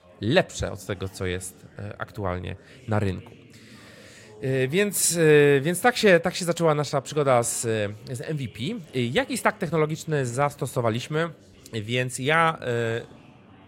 lepsze od tego, co jest aktualnie na rynku. Więc, więc tak, się, tak się zaczęła nasza przygoda z, z MVP. Jakiś tak technologiczny zastosowaliśmy. Więc ja.